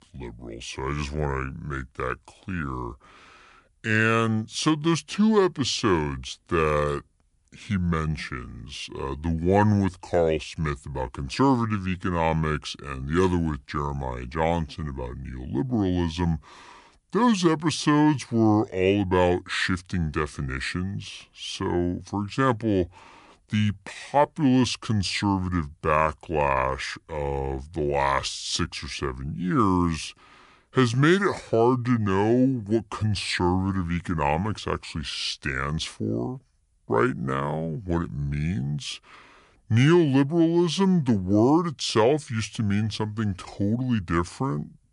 liberal. So I just want to make that clear. And so those two episodes that he mentions, uh, the one with Carl Smith about conservative economics and the other with Jeremiah Johnson about neoliberalism, those episodes were all about shifting definitions. So, for example, the populist conservative backlash of the last six or seven years has made it hard to know what conservative economics actually stands for right now, what it means. Neoliberalism, the word itself, used to mean something totally different